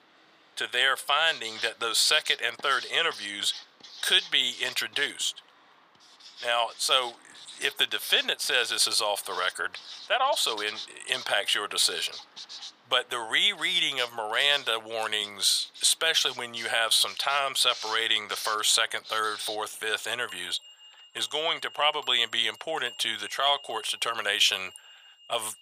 to their finding that those second and third interviews could be introduced now so if the defendant says this is off the record that also in, impacts your decision but the rereading of miranda warnings especially when you have some time separating the first second third fourth fifth interviews is going to probably be important to the trial court's determination of